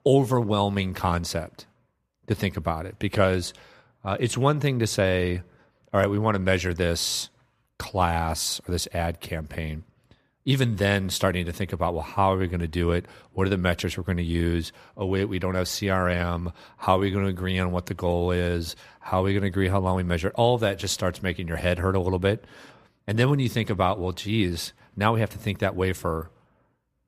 overwhelming concept to think about it because uh, it's one thing to say. All right, we want to measure this class or this ad campaign. Even then, starting to think about, well, how are we going to do it? What are the metrics we're going to use? Oh, wait, we don't have CRM. How are we going to agree on what the goal is? How are we going to agree how long we measure? It? All of that just starts making your head hurt a little bit. And then, when you think about, well, geez, now we have to think that way for